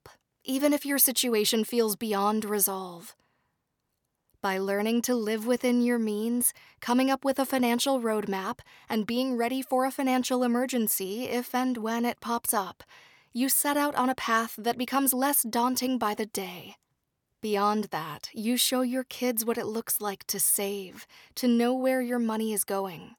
even if your situation feels beyond resolve. By learning to live within your means, coming up with a financial roadmap, and being ready for a financial emergency if and when it pops up, you set out on a path that becomes less daunting by the day. Beyond that, you show your kids what it looks like to save, to know where your money is going,